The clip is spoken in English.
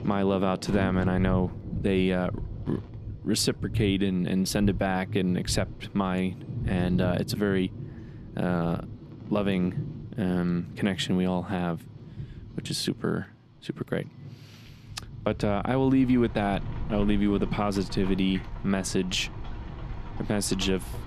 my love out to them and i know they uh, re- reciprocate and, and send it back and accept my and uh, it's a very uh, loving um, connection we all have which is super super great but uh, i will leave you with that i will leave you with a positivity message a message of